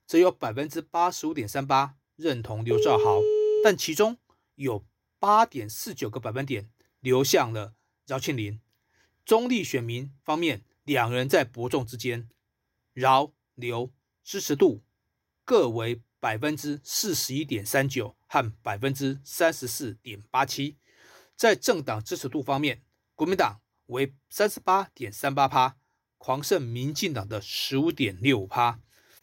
则有百分之八十五点三八认同刘兆豪，但其中有。八点四九个百分点流向了饶庆林，中立选民方面两人在伯仲之间饶，饶刘支持度各为百分之四十一点三九和百分之三十四点八七。在政党支持度方面，国民党为三十八点三八趴，狂胜民进党的十五点六五趴